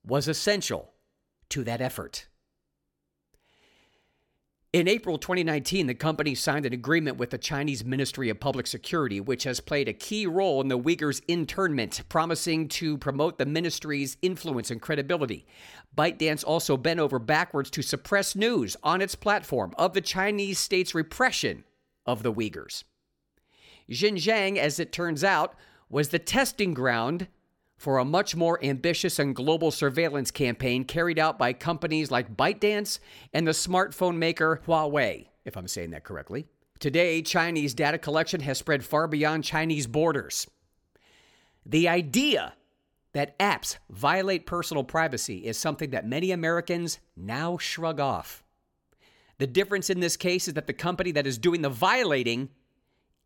was essential to that effort. In April 2019, the company signed an agreement with the Chinese Ministry of Public Security, which has played a key role in the Uyghurs' internment, promising to promote the ministry's influence and credibility. ByteDance also bent over backwards to suppress news on its platform of the Chinese state's repression of the Uyghurs. Xinjiang, as it turns out, was the testing ground. For a much more ambitious and global surveillance campaign carried out by companies like ByteDance and the smartphone maker Huawei, if I'm saying that correctly. Today, Chinese data collection has spread far beyond Chinese borders. The idea that apps violate personal privacy is something that many Americans now shrug off. The difference in this case is that the company that is doing the violating